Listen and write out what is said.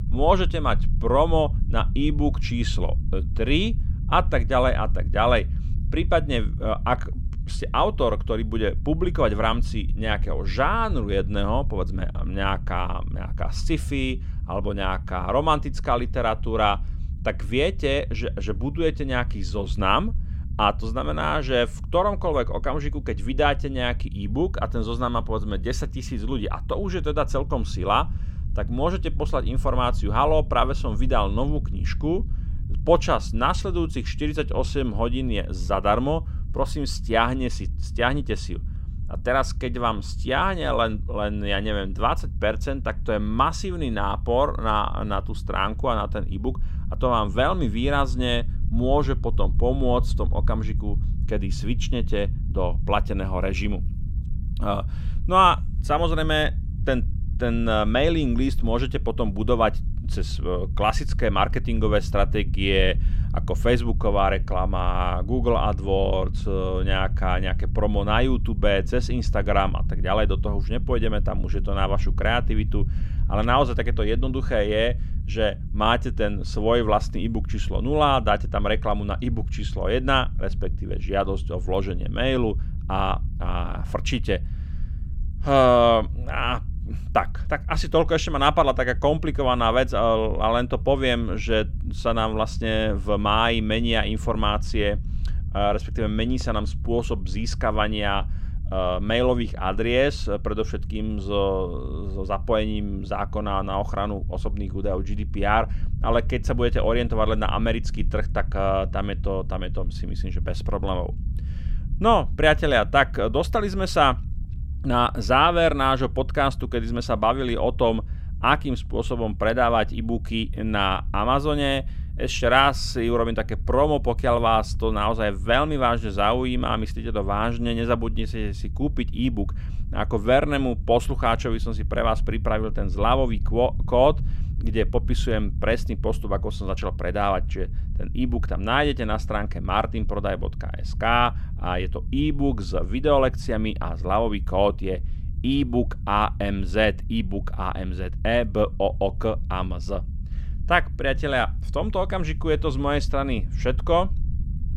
môžete mať promo na e-book číslo 3 a tak ďalej a tak ďalej. Prípadne, ak ste autor, ktorý bude publikovať v rámci nejakého žánru jedného, povedzme nejaká, nejaká sci-fi, alebo nejaká romantická literatúra, tak viete, že, že budujete nejaký zoznam a to znamená, že v ktoromkoľvek okamžiku, keď vydáte nejaký e-book a ten zoznam má povedzme 10 tisíc ľudí a to už je teda celkom sila, tak môžete poslať informáciu Halo, práve som vydal novú knižku, počas nasledujúcich 48 hodín je zadarmo, prosím, si, stiahnite si ju. A teraz, keď vám stiahne len, len ja neviem, 20%, tak to je masívny nápor na, na, tú stránku a na ten e-book a to vám veľmi výrazne môže potom pomôcť v tom okamžiku, kedy svičnete do plateného režimu. No a samozrejme, ten ten mailing list môžete potom budovať cez klasické marketingové stratégie ako Facebooková reklama, Google AdWords, nejaká, nejaké promo na YouTube, cez Instagram a tak ďalej. Do toho už nepojdeme tam, už je to na vašu kreativitu, ale naozaj takéto jednoduché je, že máte ten svoj vlastný e-book číslo 0, dáte tam reklamu na e-book číslo 1, respektíve žiadosť o vloženie mailu a a frčíte. Uh, a tak, tak asi toľko ešte ma napadla taká komplikovaná vec a len to poviem, že sa nám vlastne v máji menia informácie respektíve mení sa nám spôsob získavania mailových adries predovšetkým so, so zapojením zákona na ochranu osobných údajov GDPR ale keď sa budete orientovať len na americký trh tak tam je to, tam je to si myslím, že bez problémov. No priatelia, tak dostali sme sa na záver nášho podcastu, kedy sme sa bavili o tom, akým spôsobom predávať e-booky na Amazone, ešte raz si urobím také promo, pokiaľ vás to naozaj veľmi vážne zaujíma a myslíte to vážne, nezabudnite si kúpiť e-book. Ako vernému poslucháčovi som si pre vás pripravil ten zľavový kód, kde popisujem presný postup, ako som začal predávať čiže ten e-book. Tam nájdete na stránke martinprodaj.sk a je to e-book s videolekciami a zľavový kód je ebookamz AMZ, e b amz. Tak priatelia, v tomto okamžiku je to z mojej strany všetko.